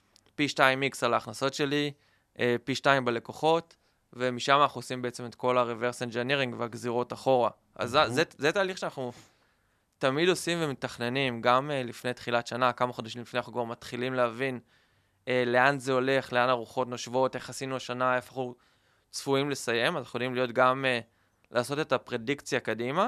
על ההכנסות שלי, P2 בלקוחות, ומשם אנחנו עושים בעצם את כל ה-reverse engineering והגזירות אחורה. אז זה, זה, זה תהליך שאנחנו... תמיד עושים ומתכננים, גם euh, לפני תחילת שנה, כמה חודשים לפני, אנחנו כבר מתחילים להבין euh, לאן זה הולך, לאן הרוחות נושבות, איך עשינו השנה, איפה אנחנו צפויים לסיים, אנחנו יכולים להיות גם euh, לעשות את הפרדיקציה קדימה,